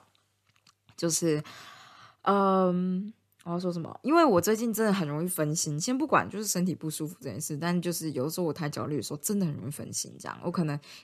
。就是，嗯，我要说什么？因为我最近真的很容易分心。先不管就是身体不舒服这件事，但就是有时候我太焦虑的时候，真的很容易分心。这样，我可能